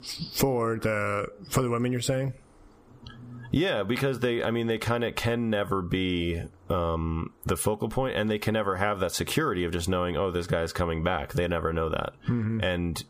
for the for the women you're saying yeah because they i mean they kind of can never be um the focal point and they can never have that security of just knowing oh this guy's coming back they never know that mm-hmm. and